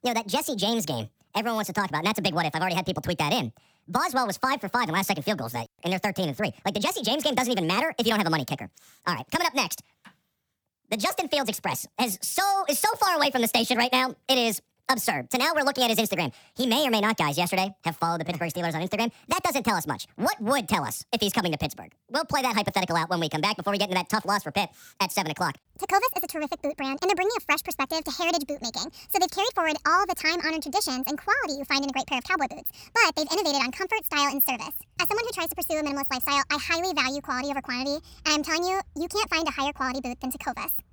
know that jesse james game everyone wants to talk about and that's a big what if i've already had people tweet that in boswell was five for five in last second field goals that year and they're thirteen and three. Like the Jesse James game doesn't even matter if you don't have a money kicker. All right, coming up next, the Justin Fields Express has so is so far away from the station right now. It is absurd. So now we're looking at his Instagram. He may or may not, guys, yesterday have followed the Pittsburgh Steelers on Instagram. That doesn't tell us much. What would tell us if he's coming to Pittsburgh? We'll play that hypothetical out when we come back. Before we get into that tough loss for Pitt at seven o'clock. Tacovas is a terrific boot brand and they're bringing a fresh perspective to heritage boot making. so they've carried forward all the time-honored traditions and quality you find in a great pair of cowboy boots. but they've innovated on comfort, style and service. As someone who tries to pursue a minimalist lifestyle, I highly value quality over quantity. and I'm telling you you can't find a higher quality boot than Tacovas.